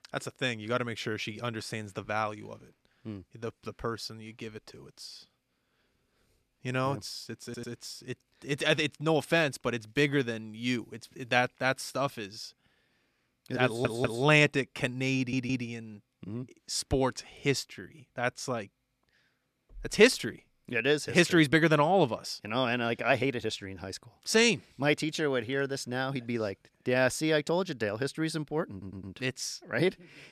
that's a thing you got to make sure she understands the value of it mm. the the person you give it to it's you know, yeah. it's it's it's it it, it it it's no offense, but it's bigger than you. It's it, that that stuff is it Atlantic is. Canadian mm-hmm. sports history. That's like that's history. it is. History. history is bigger than all of us. You know, and like I hated history in high school. Same. My teacher would hear this now. He'd be like, "Yeah, see, I told you, Dale. History is important. It's right."